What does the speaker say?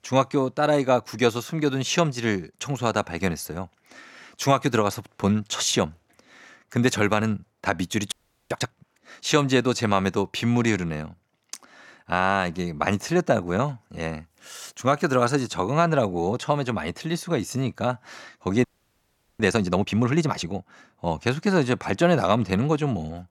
중학교 딸아이가 구겨서 숨겨둔 시험지를 청소하다 발견했어요. 중학교 들어가서 본첫 시험. 근데 절반은 다 밑줄이 쫙쫙. 시험지에도 제 마음에도 빗물이 흐르네요. 아, 이게 많이 틀렸다고요? 예. 중학교 들어가서 이제 적응하느라고 처음에 좀 많이 틀릴 수가 있으니까 거기에 대해서 이제 너무 빗물 흘리지 마시고 어, 계속해서 이제 발전에 나가면 되는 거죠, 뭐.